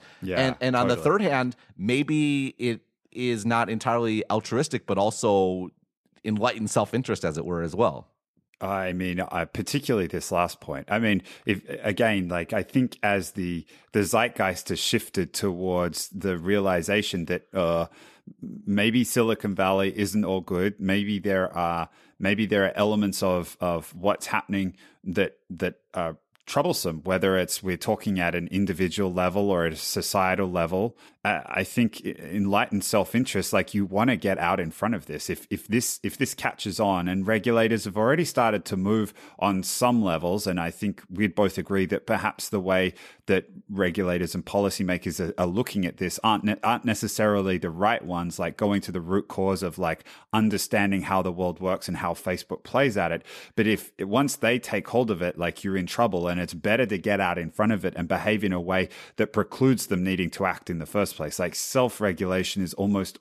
Yeah, and, and on totally. the third hand, maybe it is not entirely altruistic, but also enlightened self-interest as it were as well. I mean, uh, particularly this last point, I mean, if again, like I think as the, the zeitgeist has shifted towards the realization that, uh, maybe silicon valley isn't all good maybe there are maybe there are elements of of what's happening that that are Troublesome, whether it's we're talking at an individual level or at a societal level. I think enlightened self-interest, like you want to get out in front of this. If if this if this catches on, and regulators have already started to move on some levels, and I think we'd both agree that perhaps the way that regulators and policymakers are, are looking at this aren't ne- aren't necessarily the right ones. Like going to the root cause of like understanding how the world works and how Facebook plays at it. But if once they take hold of it, like you're in trouble and. And it's better to get out in front of it and behave in a way that precludes them needing to act in the first place. Like self regulation is almost